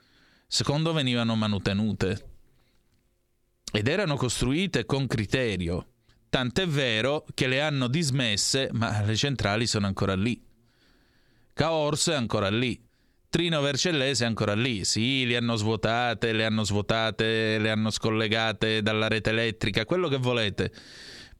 secondo, venivano manutenute. Ed erano costruite con criterio. Tant'è vero che le hanno dismesse, ma le centrali sono ancora lì: Caorso è ancora lì. Trino Vercellese è ancora lì. Sì, le hanno svuotate, le hanno svuotate, le hanno scollegate dalla rete elettrica, quello che volete